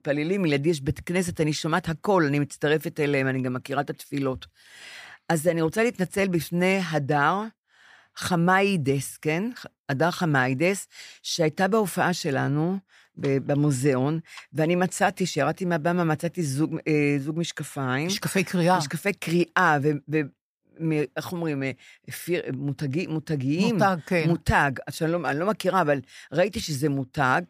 מילדי יש בית כנסת, אני שומעת הכל, אני מצטרפת אליהם, אני גם מכירה את התפילות. אז אני רוצה להתנצל בפני הדר חמיידס, כן? הדר חמיידס, שהייתה בהופעה שלנו במוזיאון, ואני מצאתי, כשירדתי מהבמה מצאתי זוג, זוג משקפיים. שקפי קריאה. משקפי קריאה ו... מ, איך אומרים, מותג, מותגיים, מותג, כן, מותג, שאני לא, אני לא מכירה, אבל ראיתי שזה מותג,